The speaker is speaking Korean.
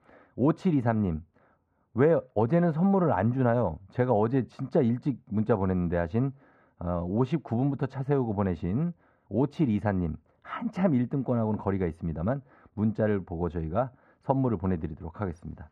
5723님. 왜 어제는 선물을 안 주나요? 제가 어제 진짜 일찍 문자 보냈는데 하신 59분부터 차 세우고 보내신 5 7 2 3님 한참 1등권하고는 거리가 있습니다만 문자를 보고 저희가 선물을 보내드리도록 하겠습니다.